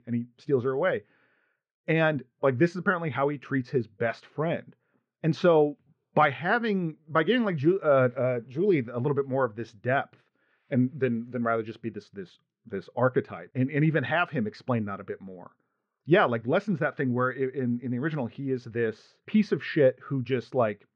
and he steals her away. And like this is apparently how he treats his best friend, and so by having by giving like uh, uh, Julie a little bit more of this depth, and then then rather just be this this this archetype, and, and even have him explain that a bit more, yeah, like lessens that thing where in in the original he is this piece of shit who just like